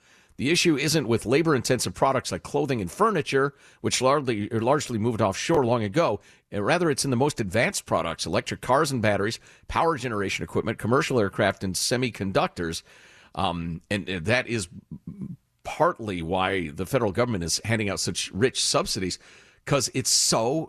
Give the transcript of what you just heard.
The issue isn't with labor intensive products like clothing and furniture, which largely, or largely moved offshore long ago. Rather, it's in the most advanced products electric cars and batteries, power generation equipment, commercial aircraft, and semiconductors. Um, and that is partly why the federal government is handing out such rich subsidies because it's so